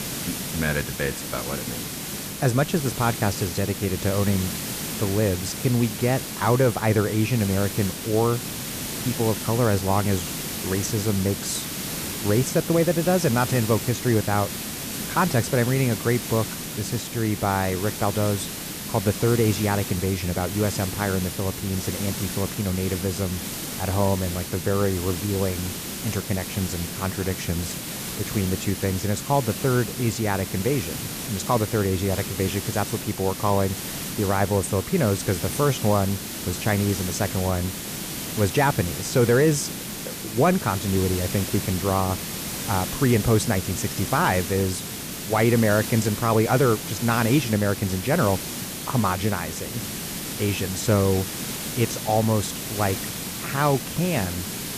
meta debates about what it means. As much as this podcast is dedicated to owning the libs can we get out of either asian american or people of color as long as racism makes race that the way that it does and not to invoke history without context but i'm reading a great book this history by rick baldos called the third asiatic invasion about us empire in the philippines and anti-filipino nativism at home and like the very revealing interconnections and contradictions between the two things and it's called the third asiatic invasion and it's called the third asiatic invasion because that's what people were calling the arrival of filipinos because the first one was chinese and the second one was japanese so there is one continuity i think we can draw uh, pre and post 1965 is white americans and probably other just non-asian americans in general homogenizing asian so it's almost like how can